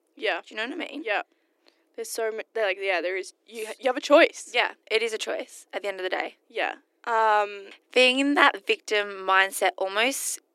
Yeah. Do you know what I mean? Yeah. There's so many, they're like yeah there is you you have a choice yeah it is a choice at the end of the day yeah um being in that victim mindset almost